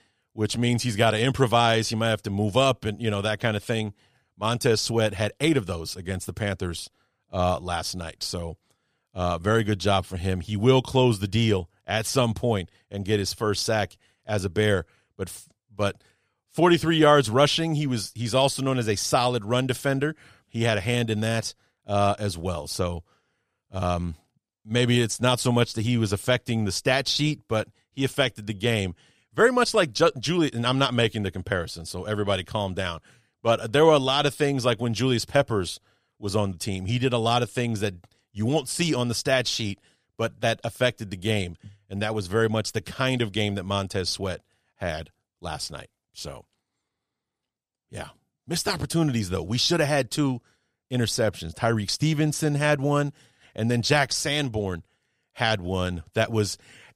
which means he's got to improvise he might have to move up and you know that kind of thing Montez Sweat had eight of those against the Panthers uh, last night. So, uh, very good job for him. He will close the deal at some point and get his first sack as a Bear. But, but forty-three yards rushing. He was. He's also known as a solid run defender. He had a hand in that uh, as well. So, um, maybe it's not so much that he was affecting the stat sheet, but he affected the game very much like Ju- Juliet, And I'm not making the comparison. So, everybody, calm down. But there were a lot of things, like when Julius Peppers was on the team, he did a lot of things that you won't see on the stat sheet, but that affected the game, and that was very much the kind of game that Montez Sweat had last night. So, yeah, missed opportunities though. We should have had two interceptions. Tyreek Stevenson had one, and then Jack Sanborn had one. That was